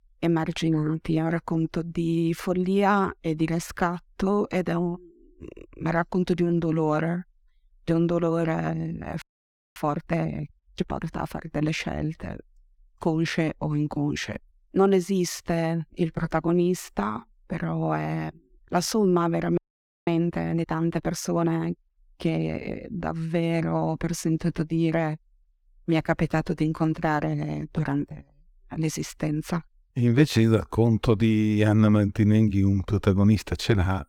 emarginati è un racconto di follia e di riscatto ed è un racconto di un dolore, di un dolore forte che ci porta a fare delle scelte, consce o inconsce. Non esiste il protagonista, però è la somma veramente di tante persone che davvero, per sentito dire, mi è capitato di incontrare durante l'esistenza. Invece, il racconto di Anna Mantinenghi un protagonista ce l'ha,